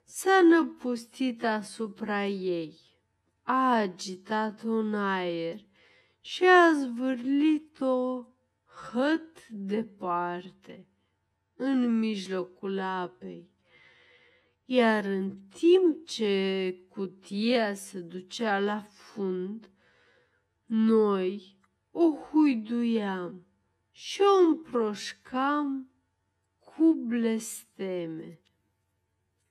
s-a năpustit asupra ei, a agitat un aer și a zvârlit-o hăt departe, în mijlocul apei. Iar în timp ce cutia se ducea la fund, noi o huiduiam și o împroșcam cu blesteme.